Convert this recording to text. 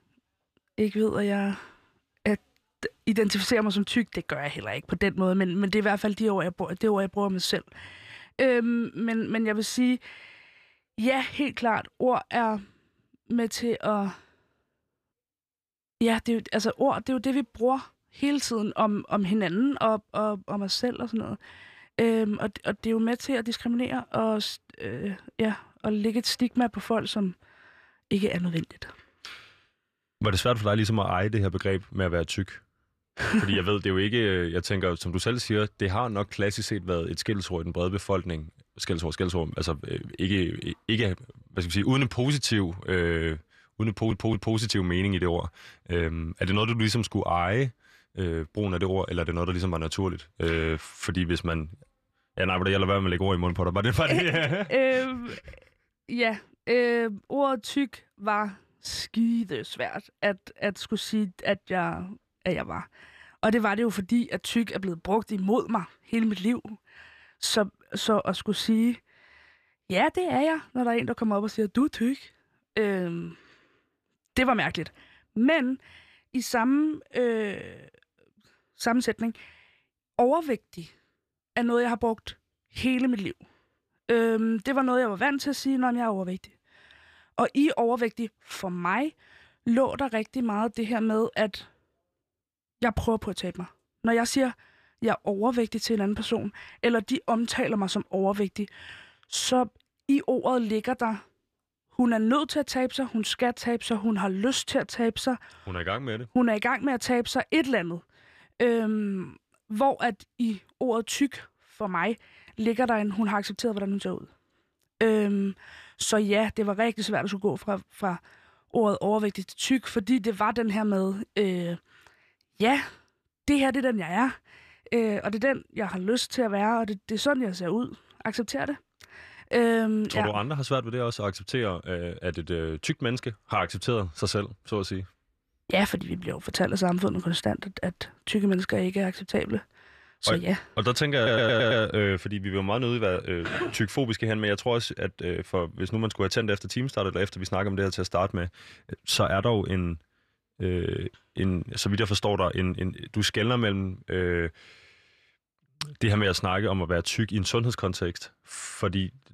ikke ved, at jeg identificerer mig som tyk. Det gør jeg heller ikke på den måde, men, men det er i hvert fald de år, jeg bruger, det år, jeg bruger mig selv. Øhm, men, men, jeg vil sige, ja, helt klart, ord er med til at... Ja, det er altså ord, det er jo det, vi bruger hele tiden om, om hinanden og om og, os og selv og sådan noget. Øhm, og, og det er jo med til at diskriminere og, øh, ja, og lægge et stigma på folk, som ikke er nødvendigt. Var det svært for dig ligesom at eje det her begreb med at være tyk? Fordi jeg ved, det er jo ikke... Jeg tænker, som du selv siger, det har nok klassisk set været et skældsråd i den brede befolkning. Skældsord, skældsord, Altså ikke, ikke... Hvad skal vi sige? Uden en, positiv, øh, uden en positiv mening i det ord. Øhm, er det noget, du ligesom skulle eje? Øh, brugen af det ord, eller er det noget, der ligesom var naturligt? Øh, fordi hvis man... Ja, nej, hvor er det gælder værre, at man lægger ord i munden på dig. Var det bare det? øh, øh, ja. Øh, ord tyk var skide svært at, at skulle sige, at jeg at jeg var. Og det var det jo fordi, at tyk er blevet brugt imod mig hele mit liv. Så, så at skulle sige, ja, det er jeg, når der er en, der kommer op og siger, du er tyk. Øh, det var mærkeligt. Men i samme... Øh, sammensætning overvægtig er noget jeg har brugt hele mit liv. Øhm, det var noget jeg var vant til at sige når jeg er overvægtig. Og i overvægtig for mig lå der rigtig meget det her med at jeg prøver på at tabe mig. Når jeg siger jeg er overvægtig til en anden person eller de omtaler mig som overvægtig, så i ordet ligger der hun er nødt til at tabe sig, hun skal tabe sig, hun har lyst til at tabe sig. Hun er i gang med det. Hun er i gang med at tabe sig et eller andet. Øhm, hvor at i ordet tyk for mig ligger der en, hun har accepteret, hvordan hun ser ud. Øhm, så ja, det var rigtig svært, at skulle gå fra, fra ordet overvægtigt til tyk, fordi det var den her med, øh, ja, det her det er den, jeg er, øh, og det er den, jeg har lyst til at være, og det, det er sådan, jeg ser ud. Accepterer det? Øhm, Tror ja. du, andre har svært ved det også at acceptere, øh, at et øh, tyk menneske har accepteret sig selv, så at sige? Ja, fordi vi bliver jo fortalt af samfundet konstant, at tykke mennesker ikke er acceptable. Og ja. Og der tænker jeg, øh, fordi vi vil jo meget nødt til at være øh, tykphobiske her, men jeg tror også, at øh, for, hvis nu man skulle have tændt efter teamstartet eller efter vi snakker om det her til at starte med, så er der jo en, øh, en så vidt jeg forstår der en, en, du skældner mellem. Øh, det her med at snakke om at være tyk i en sundhedskontekst, fordi,